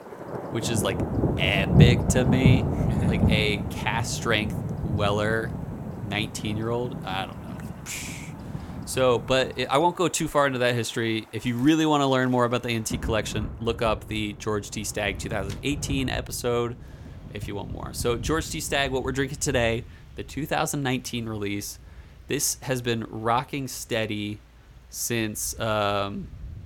which is like epic to me. like a cast strength Weller 19 year old. I don't know. So, but it, I won't go too far into that history. If you really want to learn more about the antique collection, look up the George T. Stagg 2018 episode. If you want more. So, George T. Stag. What we're drinking today? The 2019 release. This has been rocking steady. Since um,